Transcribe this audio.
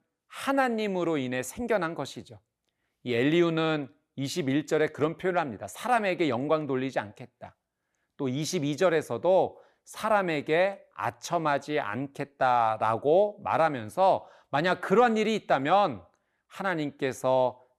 하나님으로 인해 생겨난 것이죠. 이 엘리우는 21절에 그런 표현을 합니다. 사람에게 영광 돌리지 않겠다. 또 22절에서도 사람에게 아첨하지 않겠다라고 말하면서 만약 그런 일이 있다면 하나님께서